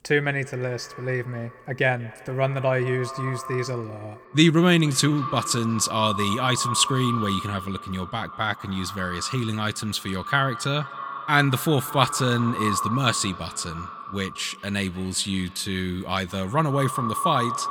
Too many to list, believe me. Again, the run that I used used these a lot. The remaining two buttons are the item screen where you can have a look in your backpack and use various healing items for your character. And the fourth button is the mercy button, which enables you to either run away from the fight,